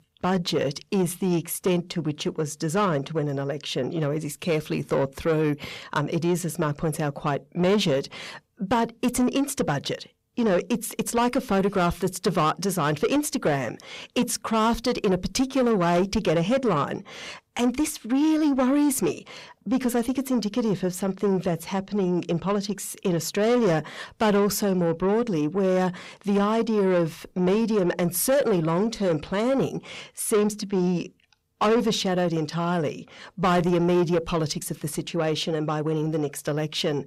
budget is the extent to which it was designed to win an election. You know, as carefully thought through, um, it is, as Mark points out, quite measured. But it's an insta budget. You know, it's it's like a photograph that's dev- designed for Instagram. It's crafted in a particular way to get a headline, and this really worries me. Because I think it's indicative of something that's happening in politics in Australia, but also more broadly, where the idea of medium and certainly long term planning seems to be overshadowed entirely by the immediate politics of the situation and by winning the next election.